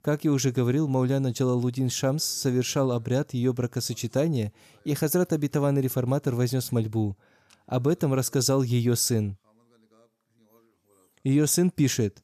Как я уже говорил, Мауляна Джалалуддин Шамс совершал обряд ее бракосочетания, и хазрат обетованный реформатор вознес мольбу. Об этом рассказал ее сын. Ее сын пишет,